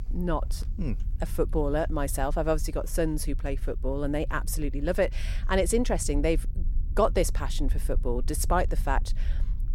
not mm. a footballer myself. I've obviously got sons who play football, and they absolutely love it. And it's interesting they've got this passion for football despite the fact